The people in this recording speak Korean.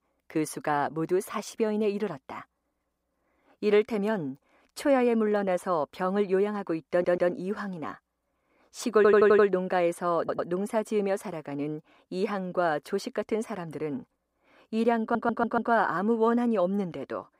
그 수가 모두 40여인에 이르렀다. 이를테면 초야에 물러나서 병을 요양하고 있던 이황이나 시골농가에서 농사지으며 살아가는 이항과 조식 같은 사람들은 이량과 아무 원한이 없는데도